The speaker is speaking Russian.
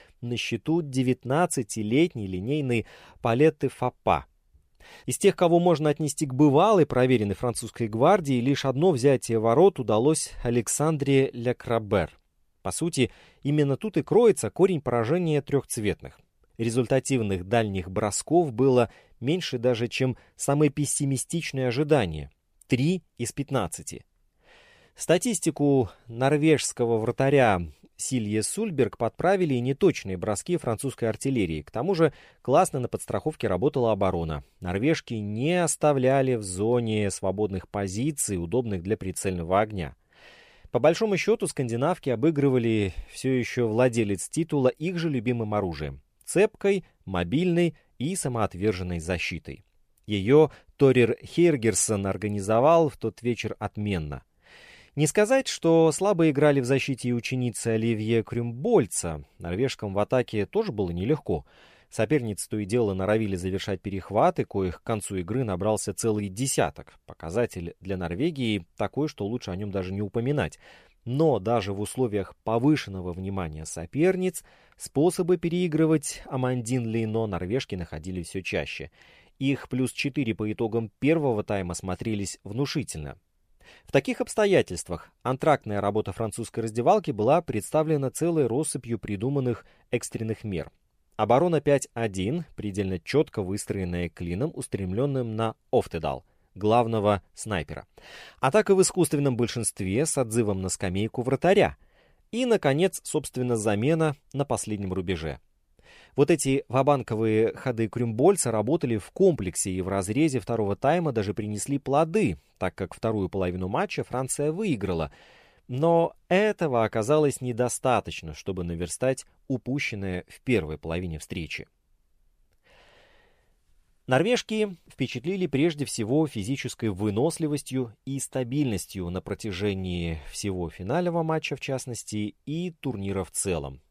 на счету 19-летней линейной палеты ФАПА, из тех, кого можно отнести к бывалой проверенной французской гвардии, лишь одно взятие ворот удалось Александре Ле Крабер. По сути, именно тут и кроется корень поражения трехцветных. Результативных дальних бросков было меньше даже, чем самые пессимистичные ожидания. Три из пятнадцати. Статистику норвежского вратаря... Силье Сульберг подправили и неточные броски французской артиллерии. К тому же классно на подстраховке работала оборона. Норвежки не оставляли в зоне свободных позиций, удобных для прицельного огня. По большому счету скандинавки обыгрывали все еще владелец титула их же любимым оружием. Цепкой, мобильной и самоотверженной защитой. Ее Торир Хергерсон организовал в тот вечер отменно. Не сказать, что слабо играли в защите и ученицы Оливье Крюмбольца. Норвежкам в атаке тоже было нелегко. Соперницы то и дело норовили завершать перехваты, коих к концу игры набрался целый десяток. Показатель для Норвегии такой, что лучше о нем даже не упоминать. Но даже в условиях повышенного внимания соперниц способы переигрывать Амандин Лейно норвежки находили все чаще. Их плюс четыре по итогам первого тайма смотрелись внушительно. В таких обстоятельствах антрактная работа французской раздевалки была представлена целой россыпью придуманных экстренных мер. Оборона 5-1, предельно четко выстроенная клином, устремленным на Офтедал, главного снайпера. Атака в искусственном большинстве с отзывом на скамейку вратаря. И, наконец, собственно, замена на последнем рубеже, вот эти вабанковые ходы Крюмбольца работали в комплексе и в разрезе второго тайма даже принесли плоды, так как вторую половину матча Франция выиграла. Но этого оказалось недостаточно, чтобы наверстать упущенное в первой половине встречи. Норвежки впечатлили прежде всего физической выносливостью и стабильностью на протяжении всего финального матча, в частности, и турнира в целом